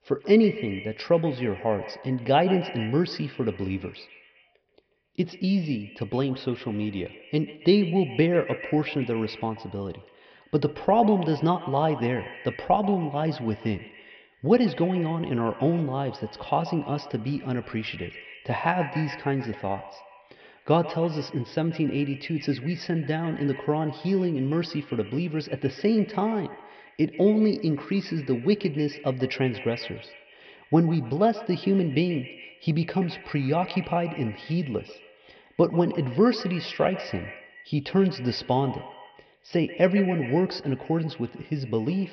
for anything that troubles your hearts and guidance and mercy for the believers. It's easy to blame social media, and they will bear a portion of their responsibility. But the problem does not lie there. The problem lies within. What is going on in our own lives that's causing us to be unappreciative, to have these kinds of thoughts? God tells us in 1782 it says, We send down in the Quran healing and mercy for the believers. At the same time, it only increases the wickedness of the transgressors. When we bless the human being, he becomes preoccupied and heedless but when adversity strikes him he turns despondent say everyone works in accordance with his belief